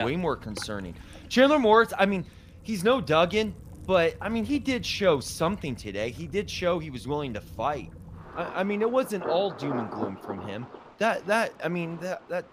way more concerning. Chandler Morris—I mean, he's no Duggan, but I mean, he did show something today. He did show he was willing to fight. I, I mean, it wasn't all doom and gloom from him. That—that that, I mean, that